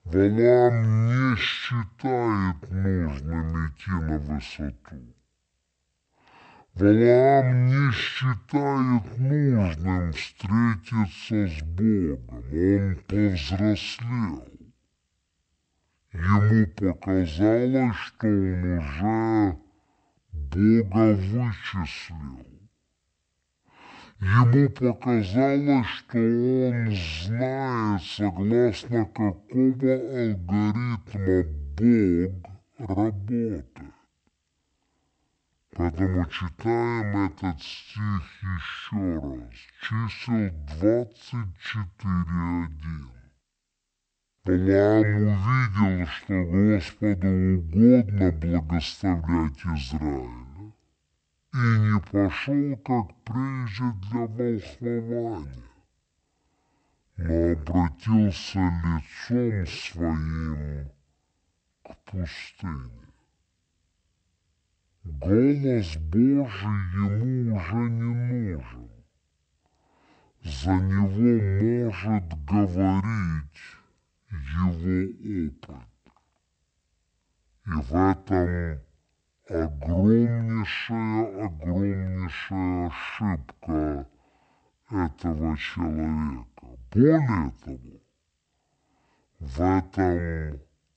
Валаам не считает нужным идти на высоту. Валаам не считает нужным встретиться с Богом. Он повзрослел. Ему показалось, что он уже Бога вычислил. Ему показалось, что он знает, согласно какого алгоритма Бог работает. Поэтому читаем этот стих еще раз. Чисел 24.1. Палам увидел, что Господу угодно благоставлять Израиля и не пошел как прежде для волхвования, но обратился лицом своим к пустыне. Голос Божий ему уже не нужен. За него может говорить его опыт. И в этом огромнейшая огромнейшая ошибка этого человека. Более того, в этом